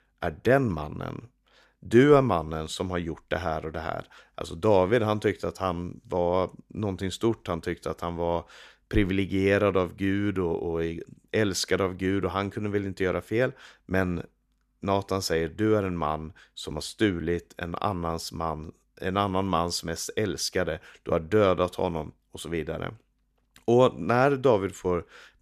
är den mannen. Du är mannen som har gjort det här och det här. Alltså David, han tyckte att han var någonting stort. Han tyckte att han var privilegierad av Gud och, och älskad av Gud och han kunde väl inte göra fel. Men Nathan säger, du är en man som har stulit en, annans man, en annan mans mest älskade. Du har dödat honom och så vidare. Och när David får